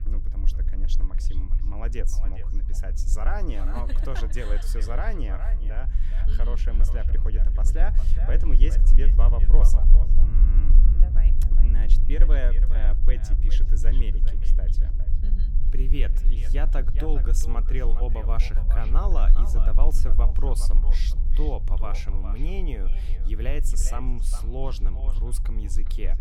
Ну потому что, конечно, Максим молодец Мог написать заранее Но кто же делает все заранее да? Хорошая мысля приходит опосля Поэтому есть к тебе два вопроса Mm. Давай. Значит, первое Пэтти пишет из Америки. Кстати. Mm-hmm. Привет. Я так долго смотрел оба ваших канала и задавался вопросом: Что, по вашему мнению, является самым сложным в русском языке?